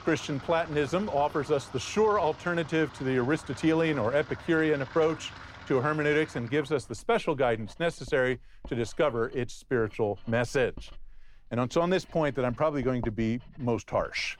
Christian Platonism offers us the sure alternative to the Aristotelian or Epicurean approach to hermeneutics and gives us the special guidance necessary to discover its spiritual message. And it's on this point that I'm probably going to be most harsh.